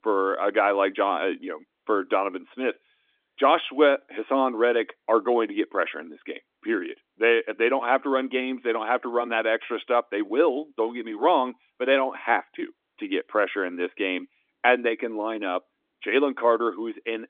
for a guy like John, uh, you know. For Donovan Smith, Joshua Hassan Reddick are going to get pressure in this game. Period. They they don't have to run games. They don't have to run that extra stuff. They will. Don't get me wrong, but they don't have to to get pressure in this game. And they can line up Jalen Carter, who's an